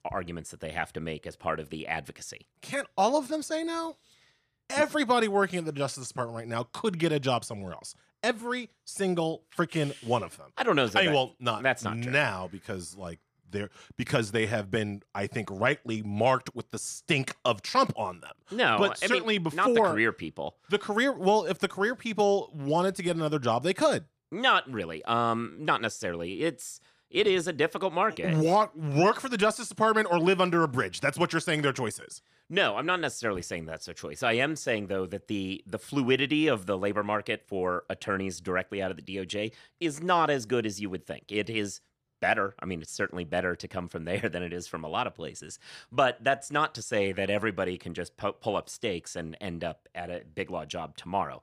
arguments that they have to make as part of the advocacy. Can't all of them say no? Yeah. Everybody working at the Justice Department right now could get a job somewhere else. Every single freaking one of them. I don't know. I, that, well, not that's now not now because like they're because they have been, I think, rightly marked with the stink of Trump on them. No, but certainly I mean, before. Not the career people. The career. Well, if the career people wanted to get another job, they could. Not really. Um. Not necessarily. It's. It is a difficult market. Walk, work for the Justice Department or live under a bridge? That's what you're saying their choice is. No, I'm not necessarily saying that's a choice. I am saying, though, that the the fluidity of the labor market for attorneys directly out of the DOJ is not as good as you would think. It is better. I mean, it's certainly better to come from there than it is from a lot of places. But that's not to say that everybody can just pull up stakes and end up at a big law job tomorrow.